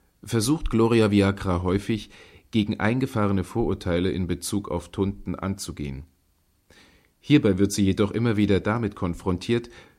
versucht Gloria Viagra häufig, gegen eingefahrene Vorurteile in Bezug auf Tunden anzugehen. Hierbei wird sie jedoch immer wieder damit konfrontiert,